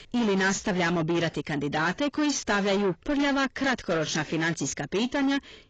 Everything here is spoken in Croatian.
ili nastavljamo birati kandidate koji stavljaju prljava kratkoročna financijska pitanja